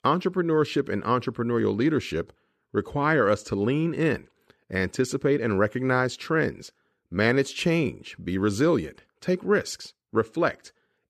Entrepreneurship and entrepreneurial leadership. Require us to lean in, anticipate and recognize trends, manage change, be resilient, take risks, reflect,